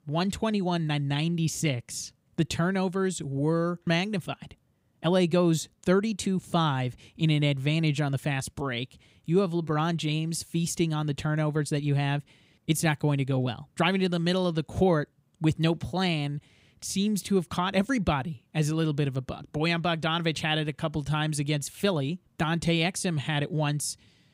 96. The turnovers were magnified. LA goes 32 5 in an advantage on the fast break. You have LeBron James feasting on the turnovers that you have. It's not going to go well. Driving to the middle of the court with no plan seems to have caught everybody as a little bit of a bug. Boyan Bogdanovich had it a couple times against Philly. Dante Exum had it once